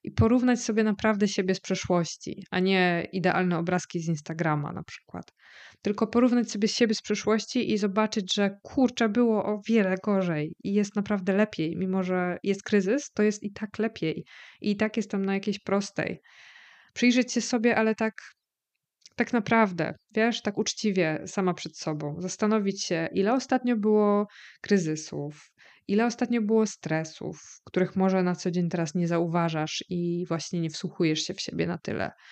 i porównać sobie naprawdę siebie z przeszłości a nie idealne obrazki z instagrama na przykład, tylko porównać sobie siebie z przeszłości i zobaczyć, że kurczę było o wiele gorzej i jest naprawdę lepiej, mimo że jest kryzys to jest i tak lepiej i, i tak jestem na jakiejś prostej przyjrzeć się sobie, ale tak tak naprawdę, wiesz, tak uczciwie sama przed sobą, zastanowić się, ile ostatnio było kryzysów, ile ostatnio było stresów, których może na co dzień teraz nie zauważasz i właśnie nie wsłuchujesz się w siebie na tyle.